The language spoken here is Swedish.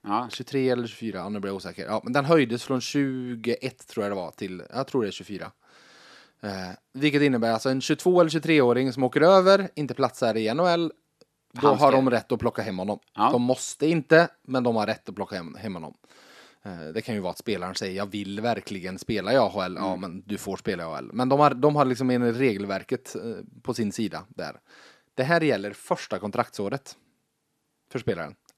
23 eller 24, ja, nu blir jag osäker. Ja, men den höjdes från 21 tror jag det var, till jag tror det är 24. Eh, vilket innebär att alltså en 22 eller 23-åring som åker över, inte platsar i NHL, då Hanske. har de rätt att plocka hem honom. Ja. De måste inte, men de har rätt att plocka hem, hem honom. Det kan ju vara att spelaren säger jag vill verkligen spela i AHL, mm. ja men du får spela i AHL. Men de har, de har liksom en regelverket på sin sida där. Det här gäller första kontraktsåret för spelaren.